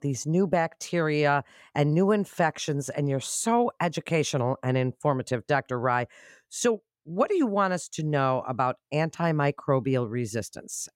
these new bacteria and new infections and you're so educational and informative Dr. Rai. So what do you want us to know about antimicrobial resistance